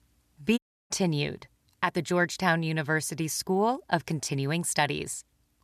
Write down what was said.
Be continued at the Georgetown University School of Continuing Studies.